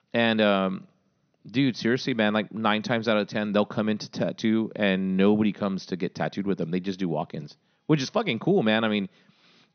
and. um Dude, seriously, man, like nine times out of 10, they'll come into tattoo and nobody comes to get tattooed with them. They just do walk ins, which is fucking cool, man. I mean,